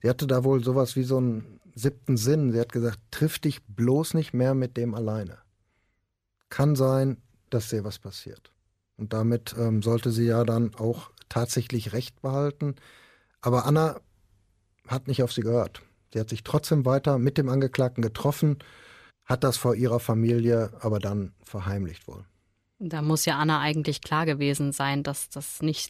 hatte da wohl sowas wie so einen siebten Sinn. Sie hat gesagt, triff dich bloß nicht mehr mit dem alleine. Kann sein, dass dir was passiert. Und damit ähm, sollte sie ja dann auch tatsächlich Recht behalten. Aber Anna hat nicht auf sie gehört. Sie hat sich trotzdem weiter mit dem Angeklagten getroffen, hat das vor ihrer Familie aber dann verheimlicht wohl. Da muss ja Anna eigentlich klar gewesen sein, dass das